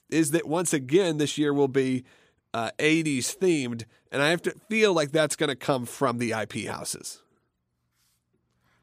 is that once again this year will be eighties uh, themed, and I have to feel like that's going to come from the IP houses.